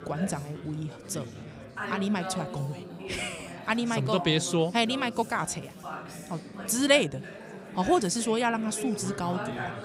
馆长的位子，阿里卖出来公位，阿里卖什么都别说，还你卖国驾车呀，好、哦、之类的，好、哦，或者是说要让他束之高阁啦